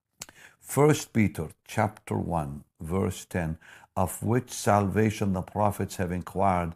first peter chapter 1 verse 10 of which salvation the prophets have inquired